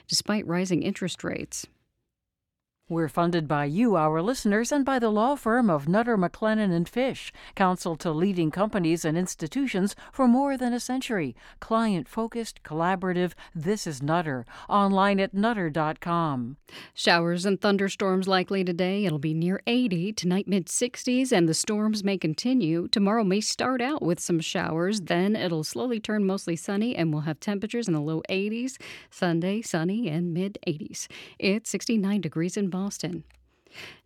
despite rising interest rates. We're funded by you, our listeners, and by the law firm of Nutter, McLennan and Fish, counsel to leading companies and institutions for more than a century. Client focused, collaborative, this is Nutter. Online at nutter.com. Showers and thunderstorms likely today. It'll be near 80, tonight, mid 60s, and the storms may continue. Tomorrow may start out with some showers. Then it'll slowly turn mostly sunny, and we'll have temperatures in the low 80s. Sunday, sunny, and mid 80s. It's 69 degrees in